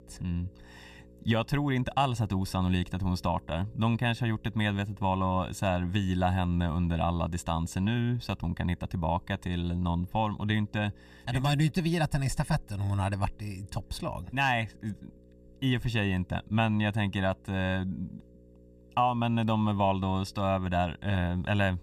mm. Jag tror inte alls att det är osannolikt att hon startar De kanske har gjort ett medvetet val att så här vila henne under alla distanser nu så att hon kan hitta tillbaka till någon form och det är ju inte Ja, de hade ju inte, inte vilat henne i stafetten om hon hade varit i toppslag Nej, i och för sig inte, men jag tänker att Ja men de valde att stå över där Eller